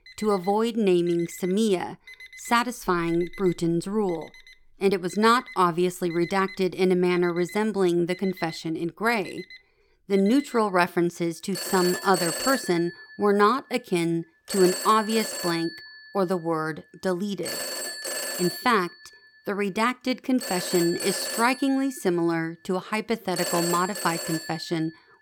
to avoid naming Samia, satisfying Bruton's rule, and it was not obviously redacted in a manner resembling the confession in gray. The neutral references to some other person were not akin to an obvious blank or the word deleted in fact the redacted confession is strikingly similar to a hypothetical modified confession